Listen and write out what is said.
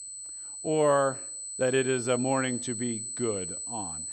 Or that it is a morning to be good on?